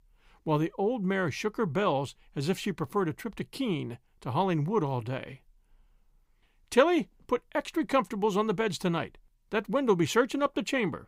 while the old mare shook her bells as if she preferred a trip to keene to hauling wood all day. "tilly, put extra comfortables on the beds to night. that wind'll be searching up the chamber.